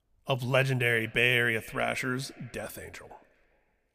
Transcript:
of legendary Bay Area Thrashers, Death Angel